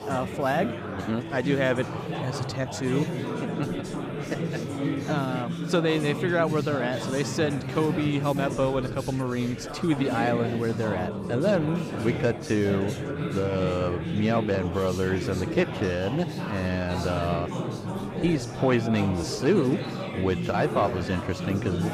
Uh, flag mm-hmm. i do have it as a tattoo um, so they, they figure out where they're at so they send kobe Bo, and a couple marines to the island where they're at and then we cut to the meowban brothers in the kitchen and uh, he's poisoning the soup which i thought was interesting because